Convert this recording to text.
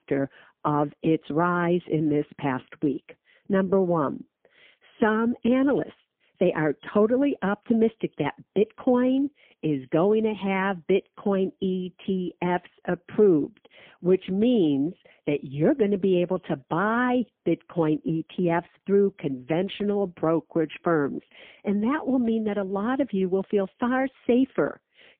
of its rise in this past week. Number one, some analysts. They are totally optimistic that Bitcoin is going to have Bitcoin ETFs approved, which means that you're going to be able to buy Bitcoin ETFs through conventional brokerage firms. And that will mean that a lot of you will feel far safer